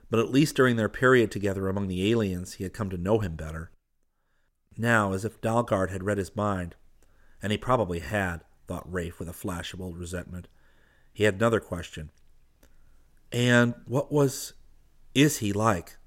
but at least during their period together among the aliens he had come to know him better. now as if dalgard had read his mind and he probably had thought rafe with a flash of old resentment he had another question and what was is he like